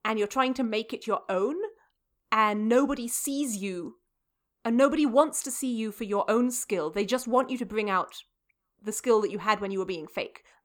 and you're trying to make it your own and nobody sees you and nobody wants to see you for your own skill they just want you to bring out the skill that you had when you were being fake,